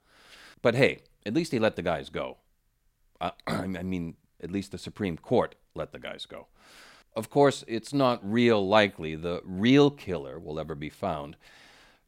But hey, at least he let the guys go. Uh, I mean, at least the Supreme Court let the guys go. Of course, it's not real likely the real killer will ever be found.